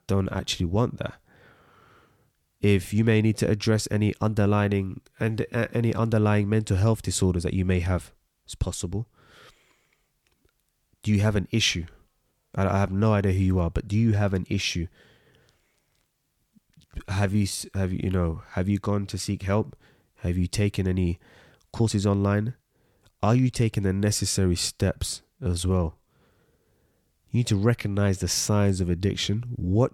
don't actually want that. If you may need to address any underlying and any underlying mental health disorders that you may have, it's possible. Do you have an issue? I have no idea who you are, but do you have an issue? Have you have you know have you gone to seek help? Have you taken any courses online? Are you taking the necessary steps as well? You need to recognize the signs of addiction. What